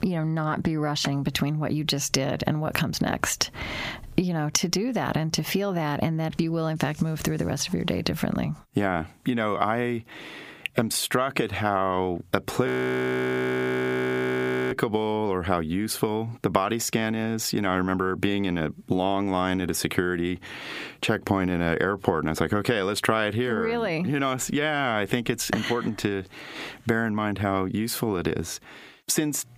you know, not be rushing between what you just did and what comes next, you know, to do that and to feel that and that you will, in fact, move through the rest of your day differently. Yeah. You know, I. I'm struck at how applicable or how useful the body scan is. You know, I remember being in a long line at a security checkpoint in an airport, and I was like, okay, let's try it here. Really? And, you know, yeah, I think it's important to bear in mind how useful it is. Since